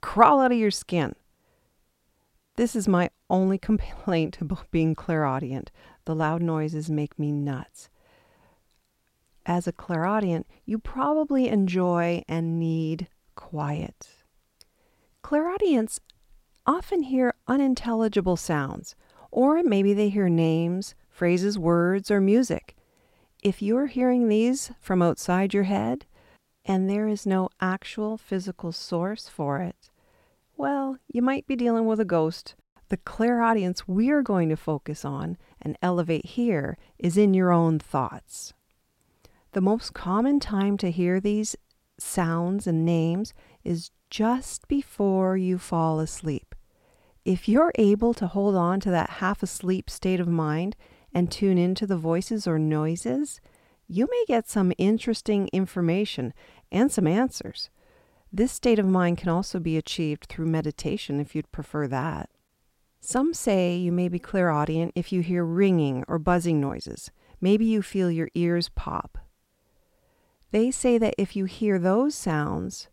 crawl out of your skin. this is my only complaint about being clairaudient the loud noises make me nuts as a clairaudient you probably enjoy and need quiet. clairaudients often hear unintelligible sounds or maybe they hear names phrases words or music. If you're hearing these from outside your head and there is no actual physical source for it, well you might be dealing with a ghost. The clear audience we're going to focus on and elevate here is in your own thoughts. The most common time to hear these sounds and names is just before you fall asleep. If you're able to hold on to that half asleep state of mind, and tune into the voices or noises, you may get some interesting information and some answers. This state of mind can also be achieved through meditation, if you'd prefer that. Some say you may be clairaudient if you hear ringing or buzzing noises. Maybe you feel your ears pop. They say that if you hear those sounds